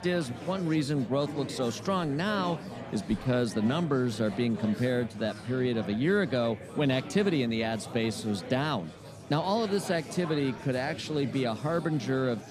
is one reason growth looks so strong now is because the numbers are being compared to that period of a year ago when activity in the ad space was down. Now, all of this activity could actually be a harbinger of